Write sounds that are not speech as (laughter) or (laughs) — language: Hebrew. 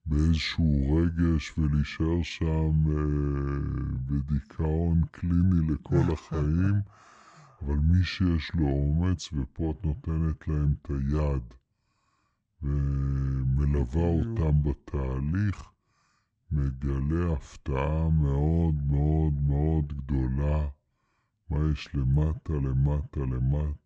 באיזשהו רגש ולהישאר שם אה, בדיכאון קליני לכל החיים. (laughs) אבל מי שיש לו אומץ, ופה את נותנת להם את היד ומלווה בביות. אותם בתהליך, מגלה הפתעה מאוד מאוד מאוד גדולה, מה יש למטה, למטה,